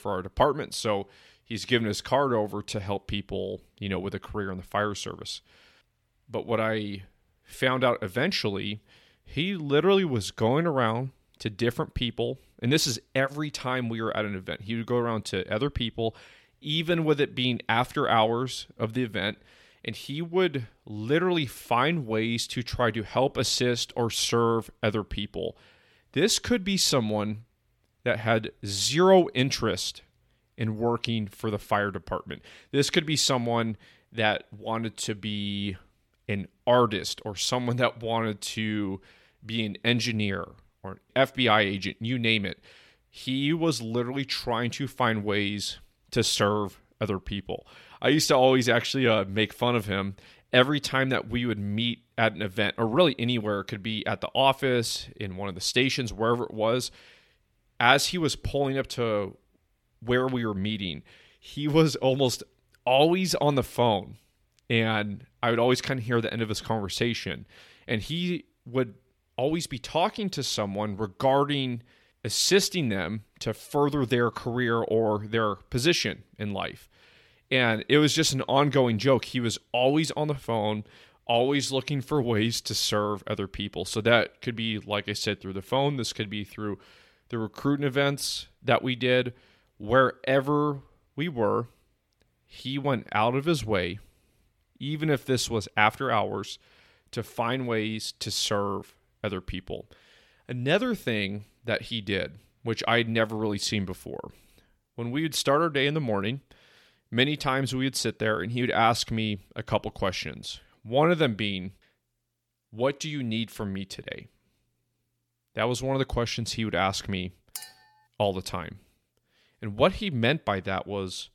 our department so he's giving his card over to help people you know with a career in the fire service but what i found out eventually he literally was going around to different people and this is every time we were at an event he would go around to other people even with it being after hours of the event and he would literally find ways to try to help, assist, or serve other people. This could be someone that had zero interest in working for the fire department. This could be someone that wanted to be an artist, or someone that wanted to be an engineer, or an FBI agent. You name it. He was literally trying to find ways to serve. Other people. I used to always actually uh, make fun of him every time that we would meet at an event or really anywhere. It could be at the office, in one of the stations, wherever it was. As he was pulling up to where we were meeting, he was almost always on the phone. And I would always kind of hear the end of his conversation. And he would always be talking to someone regarding assisting them to further their career or their position in life and it was just an ongoing joke he was always on the phone always looking for ways to serve other people so that could be like i said through the phone this could be through the recruiting events that we did wherever we were he went out of his way even if this was after hours to find ways to serve other people Another thing that he did, which I had never really seen before, when we would start our day in the morning, many times we would sit there and he would ask me a couple questions. One of them being, What do you need from me today? That was one of the questions he would ask me all the time. And what he meant by that was,